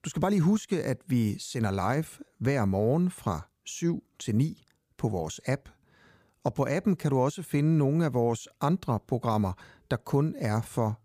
Du skal bare lige huske, at vi sender live hver morgen fra 7 til 9 på vores app. Og på appen kan du også finde nogle af vores andre programmer, der kun er for